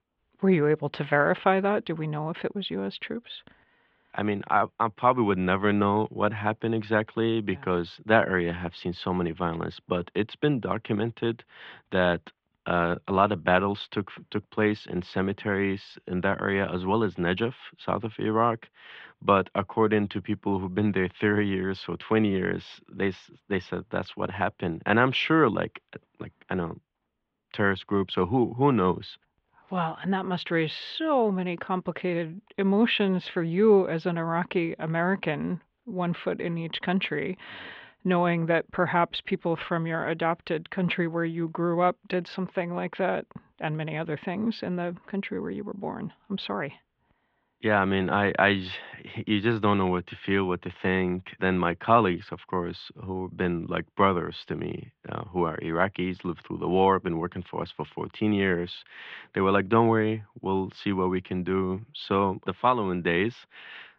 Were you able to verify that? Do we know if it was U.S. troops? I mean, I, I probably would never know what happened exactly because yeah. that area have seen so many violence. But it's been documented that uh, a lot of battles took, took place in cemeteries in that area as well as Najaf, south of Iraq. But according to people who've been there thirty years or twenty years, they, they said that's what happened. And I'm sure, like like I know, terrorist groups or who who knows. Well, wow, and that must raise so many complicated emotions for you as an Iraqi American, one foot in each country, knowing that perhaps people from your adopted country where you grew up did something like that and many other things in the country where you were born. I'm sorry. Yeah I mean I I you just don't know what to feel what to think then my colleagues of course who have been like brothers to me uh, who are Iraqis lived through the war been working for us for 14 years they were like don't worry we'll see what we can do so the following days